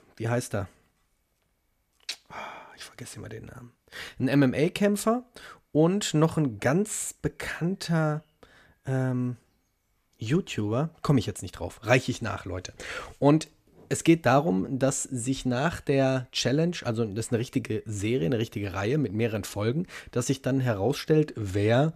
wie heißt er? Oh, ich vergesse immer den Namen. Ein MMA-Kämpfer und und noch ein ganz bekannter ähm, YouTuber, komme ich jetzt nicht drauf, reiche ich nach, Leute. Und es geht darum, dass sich nach der Challenge, also das ist eine richtige Serie, eine richtige Reihe mit mehreren Folgen, dass sich dann herausstellt, wer,